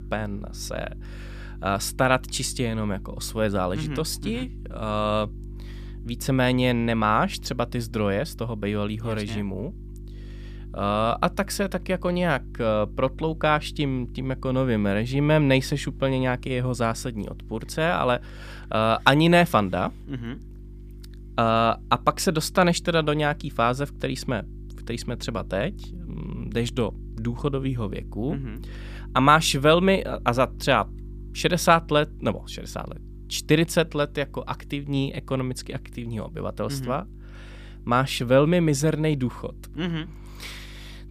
se uh, starat čistě jenom jako o svoje záležitosti. Mm-hmm. Uh, víceméně nemáš třeba ty zdroje z toho bývalého režimu. Uh, a tak se tak jako nějak protloukáš tím, tím jako novým režimem, nejseš úplně nějaký jeho zásadní odpůrce, ale uh, ani nefanda. Uh-huh. Uh, a pak se dostaneš teda do nějaký fáze, v který jsme, v který jsme třeba teď, jdeš do důchodového věku uh-huh. a máš velmi, a za třeba 60 let, nebo 60 let, 40 let jako aktivní, ekonomicky aktivního obyvatelstva, uh-huh. máš velmi mizerný důchod. Uh-huh.